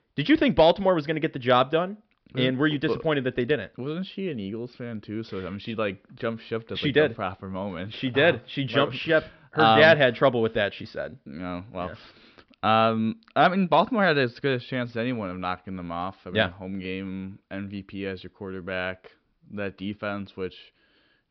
Did you think Baltimore was going to get the job done? And were you disappointed that they didn't? Wasn't she an Eagles fan too? So I mean, she like jumped ship at the she did. proper moment. She did. She um, jumped what? ship. Her um, dad had trouble with that. She said, "No, well." Yeah. Um, I mean, Baltimore had as good a chance as anyone of knocking them off. I mean, yeah, home game MVP as your quarterback, that defense, which